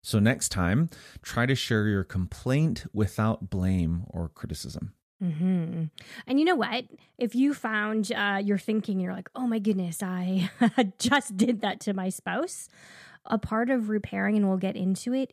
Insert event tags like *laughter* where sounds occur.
So next time, try to share your complaint without blame or criticism hmm. And you know what? If you found uh, you're thinking, you're like, "Oh my goodness, I *laughs* just did that to my spouse." A part of repairing, and we'll get into it,